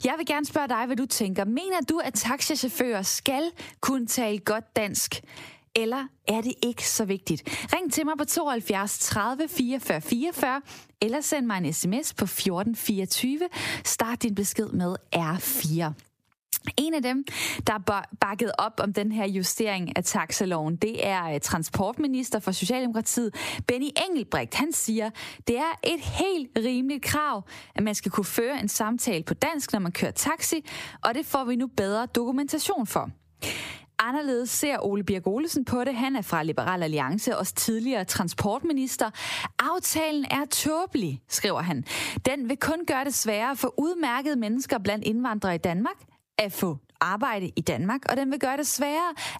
Jeg vil gerne spørge dig, hvad du tænker. Mener du, at taxichauffører skal kun tale godt dansk, eller er det ikke så vigtigt? Ring til mig på 72 30 44 44, eller send mig en sms på 1424. Start din besked med R4. En af dem, der er op om den her justering af taxaloven, det er transportminister for Socialdemokratiet, Benny Engelbrecht. Han siger, det er et helt rimeligt krav, at man skal kunne føre en samtale på dansk, når man kører taxi, og det får vi nu bedre dokumentation for anderledes ser Ole Birgolesen på det. Han er fra Liberal Alliance, og tidligere transportminister. Aftalen er tåbelig, skriver han. Den vil kun gøre det sværere for udmærkede mennesker blandt indvandrere i Danmark at få arbejde i Danmark, og den vil gøre det sværere